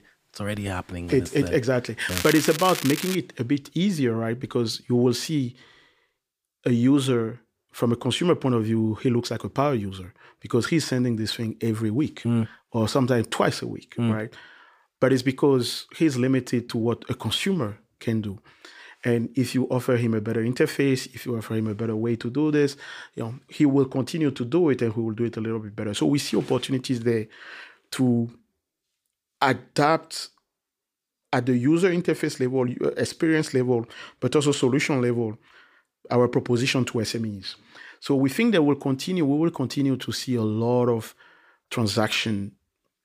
it's already happening.' It, it's like, exactly. Yeah. but it's about making it a bit easier, right? because you will see, a user from a consumer point of view, he looks like a power user because he's sending this thing every week mm. or sometimes twice a week, mm. right? But it's because he's limited to what a consumer can do. And if you offer him a better interface, if you offer him a better way to do this, you know, he will continue to do it and he will do it a little bit better. So we see opportunities there to adapt at the user interface level, experience level, but also solution level. Our proposition to SMEs, so we think that will continue. We will continue to see a lot of transaction,